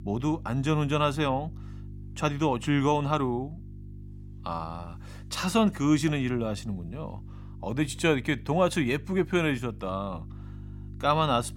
모두 안전 운전하세요. 차디도 즐거운 하루. 아 차선 그으시는 일을 하시는군요. 어제 진짜 이렇게 동화처 예쁘게 표현해 주셨다. 까만